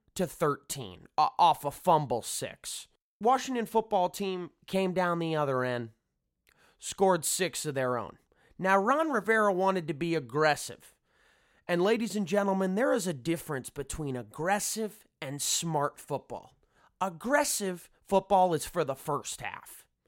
to 13 uh, off a of fumble six. Washington football team came down the other end. Scored six of their own. Now Ron Rivera wanted to be aggressive. And ladies and gentlemen, there is a difference between aggressive and smart football. Aggressive football is for the first half.